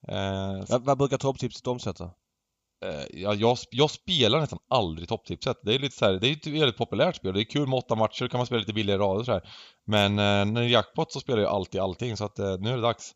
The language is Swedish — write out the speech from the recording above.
Vad brukar topptipset omsätta? Jag, jag, jag spelar nästan aldrig topptipset. Det är lite såhär, det är ett väldigt populärt spel Det är kul med åtta matcher, då kan man spela lite billigare rader så här. Men när jag är jackpot så spelar jag alltid allting så att nu är det dags